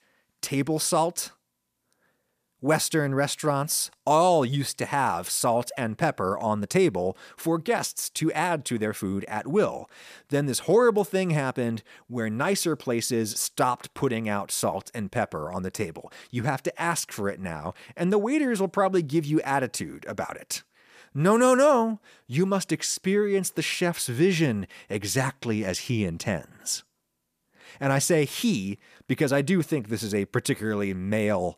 table salt. Western restaurants all used to have salt and pepper on the table for guests to add to their food at will. Then this horrible thing happened where nicer places stopped putting out salt and pepper on the table. You have to ask for it now, and the waiters will probably give you attitude about it. No, no, no. You must experience the chef's vision exactly as he intends. And I say he because I do think this is a particularly male